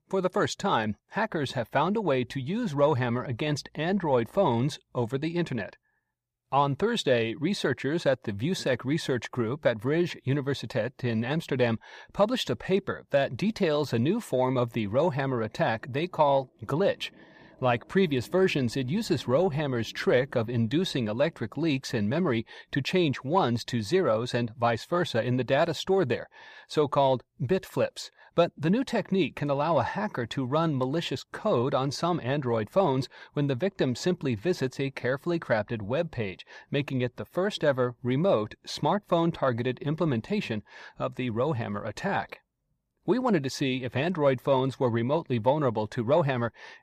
for the first time, hackers have found a way to use Rowhammer against Android phones over the internet. On Thursday, researchers at the VUSEC Research Group at Vrij Universiteit in Amsterdam published a paper that details a new form of the Rowhammer attack they call glitch. Like previous versions, it uses rowhammer's trick of inducing electric leaks in memory to change ones to zeros and vice versa in the data stored there, so-called bit flips. But the new technique can allow a hacker to run malicious code on some Android phones when the victim simply visits a carefully crafted web page making it the first ever remote smartphone targeted implementation of the Rowhammer attack. We wanted to see if Android phones were remotely vulnerable to Rowhammer